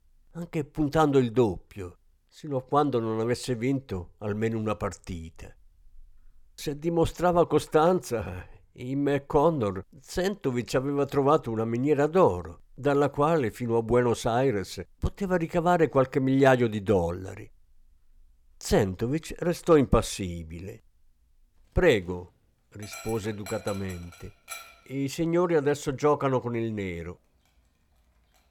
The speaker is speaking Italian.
anche puntando il doppio, sino a quando non avesse vinto almeno una partita. Se dimostrava Costanza... In me Zentovic aveva trovato una miniera d'oro, dalla quale fino a Buenos Aires poteva ricavare qualche migliaio di dollari. Zentovic restò impassibile. Prego, rispose educatamente, i signori adesso giocano con il nero.